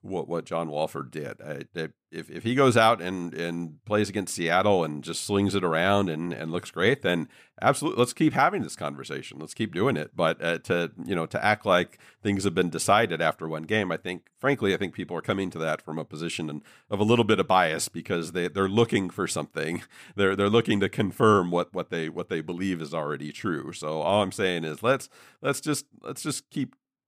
what what John Walford did. I, I, if if he goes out and, and plays against Seattle and just slings it around and, and looks great then absolutely let's keep having this conversation. Let's keep doing it. But uh, to you know to act like things have been decided after one game, I think frankly I think people are coming to that from a position in, of a little bit of bias because they they're looking for something. they they're looking to confirm what what they what they believe is already true. So all I'm saying is let's let's just let's just keep